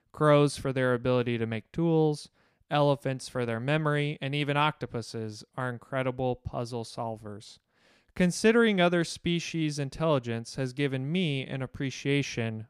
crows for their ability to make tools. Elephants for their memory, and even octopuses are incredible puzzle solvers. Considering other species' intelligence has given me an appreciation